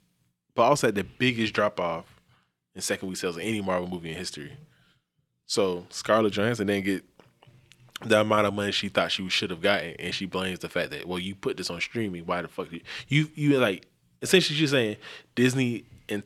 but also had the biggest drop off in second week sales of any Marvel movie in history. So Scarlett Johansson didn't get the amount of money she thought she should have gotten, and she blames the fact that, well, you put this on streaming. Why the fuck? Did you, you you're like, essentially, she's saying Disney